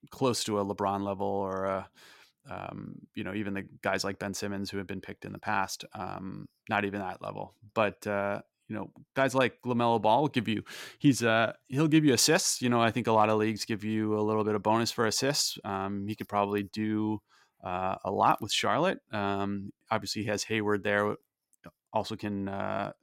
close to a LeBron level or a, um, you know even the guys like Ben Simmons who have been picked in the past. Um, not even that level, but uh, you know guys like Lamelo Ball will give you he's uh he'll give you assists. You know I think a lot of leagues give you a little bit of bonus for assists. Um, he could probably do. Uh, a lot with Charlotte. Um, obviously, he has Hayward there. Also, can